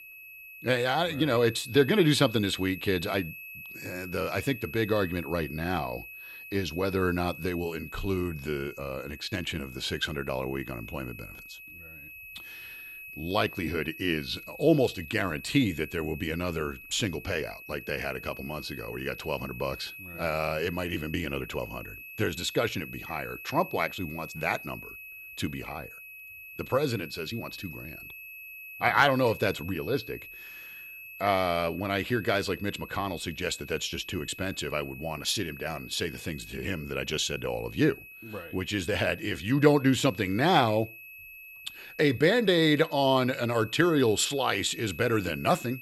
I, you know it's they're going to do something this week, kids. I, the, I think the big argument right now is whether or not they will include the uh, an extension of the $600 a week unemployment benefits likelihood is almost a guarantee that there will be another single payout like they had a couple months ago where you got 1200 bucks right. uh, it might even be another 1200 there's discussion it'd be higher trump actually wants that number to be higher the president says he wants two grand i, I don't know if that's realistic uh, when i hear guys like mitch mcconnell suggest that that's just too expensive i would want to sit him down and say the things to him that i just said to all of you right. which is that if you don't do something now a band aid on an arterial slice is better than nothing.